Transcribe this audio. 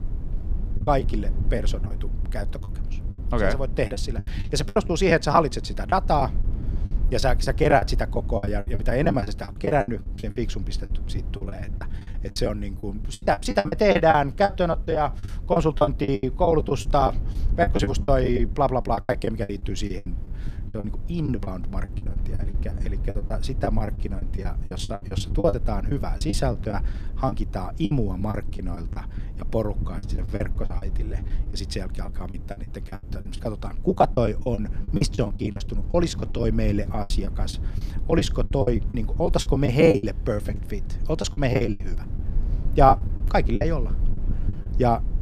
kaikille personoitu käyttökokemus. Okay. Se voi tehdä sillä. Ja se perustuu siihen, että sä hallitset sitä dataa, ja sä, sä keräät sitä koko ajan, ja mitä enemmän sä sitä oot kerännyt, sen fiksun siitä tulee, että, että se on niin kuin, sitä, sitä me tehdään, käyttöönottoja, konsultointia, koulutusta, verkkosivustoja, bla bla bla, kaikkea mikä liittyy siihen, se on niin inbound-markkinointia, eli, eli tuota, sitä markkinointia, jossa, jossa tuotetaan hyvää sisältöä, hankitaan imua markkinoilta ja porukkaa sinne verkkosaitille, ja sitten sen jälkeen alkaa mittaa niiden Katsotaan, kuka toi on, mistä se on kiinnostunut, olisiko toi meille asiakas, olisiko toi niin oltaisiko me heille perfect fit, oltaisiko me heille hyvä. Ja kaikille ei olla, ja